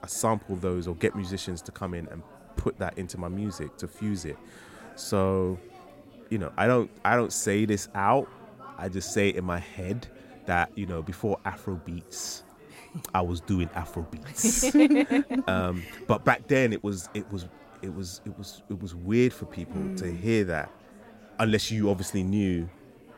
I sample those, or get musicians to come in and put that into my music to fuse it. So, you know, I don't I don't say this out. I just say it in my head that you know before Afro I was doing Afrobeats beats. um, but back then it was it was it was it was it was weird for people mm. to hear that unless you obviously knew.